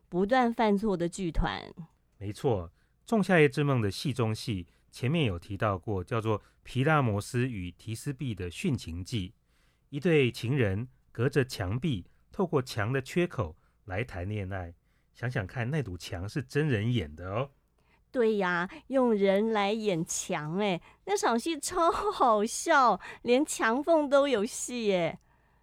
不断犯错的剧团。没错，《仲夏夜之梦》的戏中戏，前面有提到过，叫做《皮拉摩斯与提斯毕的殉情记》，一对情人隔着墙壁，透过墙的缺口来谈恋爱。想想看，那堵墙是真人演的哦。对呀，用人来演墙，诶。那场戏超好笑，连墙缝都有戏、欸，诶。